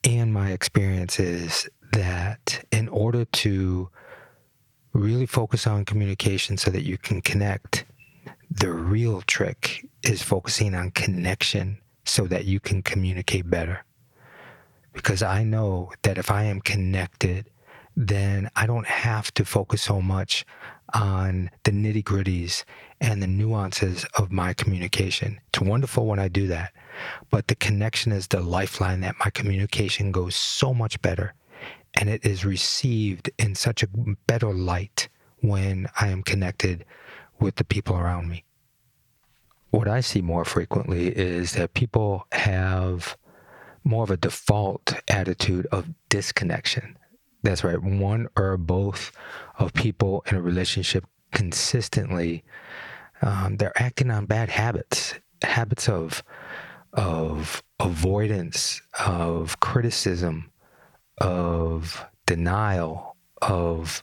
and my experience is that in order to really focus on communication so that you can connect, the real trick is focusing on connection so that you can communicate better. Because I know that if I am connected, then I don't have to focus so much on the nitty gritties and the nuances of my communication. It's wonderful when I do that but the connection is the lifeline that my communication goes so much better and it is received in such a better light when i am connected with the people around me what i see more frequently is that people have more of a default attitude of disconnection that's right one or both of people in a relationship consistently um, they're acting on bad habits habits of of avoidance, of criticism, of denial, of